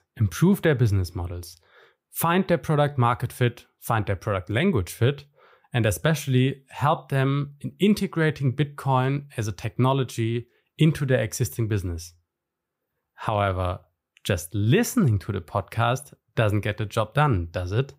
improve their business models, find their product market fit, find their product language fit. And especially help them in integrating Bitcoin as a technology into their existing business. However, just listening to the podcast doesn't get the job done, does it?